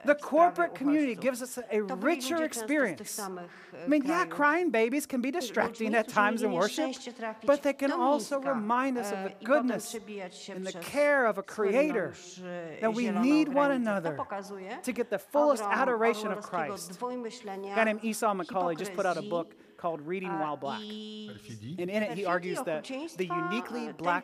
The corporate community gives us a, a richer experience. I mean, yeah, crying babies can be distracting at times in worship, but they can also remind us of the goodness and the care of a Creator, that we need one another. To get the fullest adoration of Christ, a guy named Esau McCauley just put out a book called "Reading While Black," and in it he argues that the uniquely